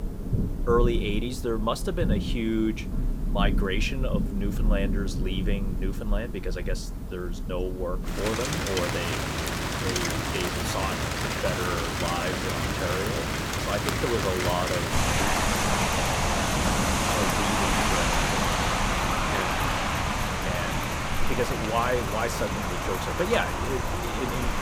early 80s there must have been a huge migration of Newfoundlanders leaving Newfoundland because I guess there's no work for them or they they they sought better lives in Ontario. So I think there was a lot of Newfies coming in mm-hmm. or leaving during that time. Yeah. And because why why sudden the jokes are but yeah in in